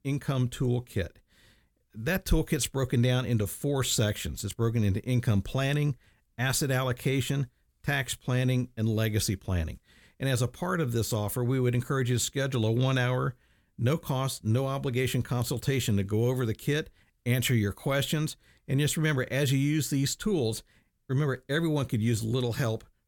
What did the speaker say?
income toolkit. That toolkit's broken down into four sections. It's broken into income planning, asset allocation, tax planning, and legacy planning. And as a part of this offer, we would encourage you to schedule a one-hour, no cost, no obligation consultation to go over the kit, answer your questions, and just remember: as you use these tools, remember everyone could use a little help